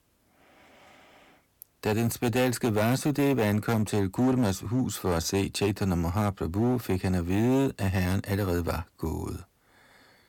Da den spedalske Vasudev ankom til Gudmas hus for at se Chaitanya Mahaprabhu, fik han at vide, at herren allerede var gået